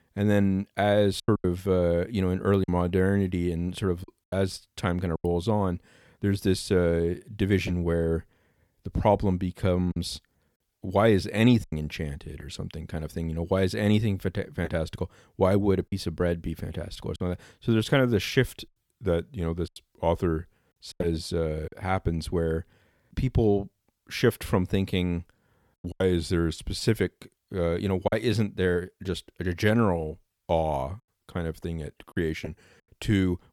And then as sort of, uh, you know, in early modernity and sort of as time kind of rolls on, there's this, uh, division where the problem becomes, why is anything enchanted or something kind of thing? You know, why is anything fa- fantastical? Why would a piece of bread be fantastical or something? Like that? So there's kind of the shift that, you know, this author says, uh, happens where people shift from thinking why is there a specific uh, you know why isn't there just a general awe kind of thing at creation to